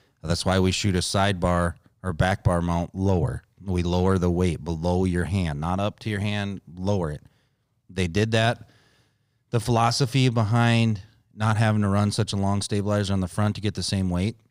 that's why we shoot a sidebar or back bar mount lower we lower the weight below your hand not up to your hand lower it they did that the philosophy behind not having to run such a long stabilizer on the front to get the same weight